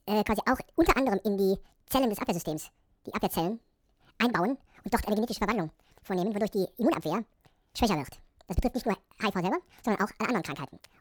quasi auch unter anderem in die Zellen des Abwehrsystems, die Abwehrzellen, einbauen. Und dort eine genetische Verwandlung vornehmen, wodurch die Immunabwehr schwächer wird. Das betrifft nicht nur HIV selber, sondern auch alle anderen Krankheiten,